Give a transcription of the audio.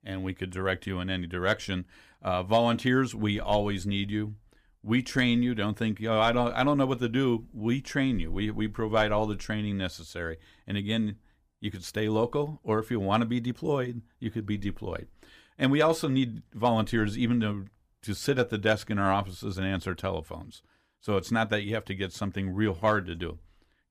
and we could direct you in any direction. Uh, volunteers, we always need you. We train you. Don't think oh, I don't. I don't know what to do. We train you. We we provide all the training necessary. And again, you could stay local, or if you want to be deployed, you could be deployed. And we also need volunteers, even to, to sit at the desk in our offices and answer telephones. So it's not that you have to get something real hard to do.